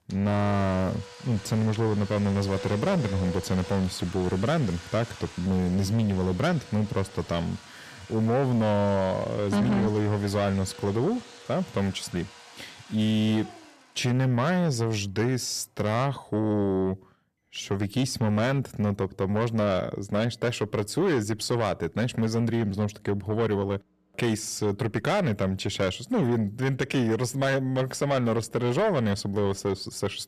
на, ну це неможливо, напевно, назвати ребрендингом, бо це не повністю був ребрендинг, так? Тобто ми не змінювали бренд, ми просто там умовно змінювали uh-huh. його візуальну складову. В тому числі. І чи немає завжди страху, що в якийсь момент, ну тобто, можна, знаєш, те, що працює, зіпсувати? Знаєш, ми з Андрієм знову ж таки обговорювали кейс Тропікани, Тропікани чи ще щось. Ну, він, він такий роз, максимально розстережований, особливо все, все, що